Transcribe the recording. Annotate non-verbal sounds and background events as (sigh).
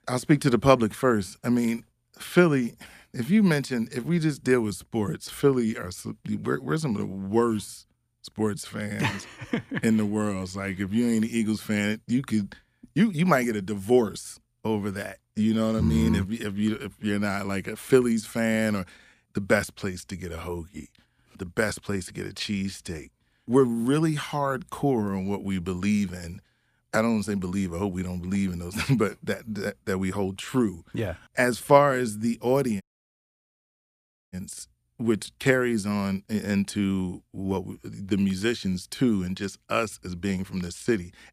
speak to the public first. I mean, Philly. If you mentioned if we just deal with sports, Philly are where's some of the worst sports fans (laughs) in the world it's like if you ain't an Eagles fan you could you you might get a divorce over that you know what i mean mm-hmm. if, if you if you're not like a Phillies fan or the best place to get a hoagie the best place to get a cheesesteak we're really hardcore on what we believe in i don't want to say believe i hope we don't believe in those but that that, that we hold true yeah as far as the audience which carries on into what we, the musicians too and just us as being from the city.